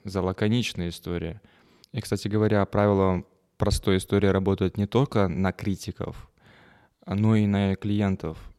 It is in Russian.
за лаконичной историей. И, кстати говоря, правила простой истории работают не только на критиков но и на клиентов.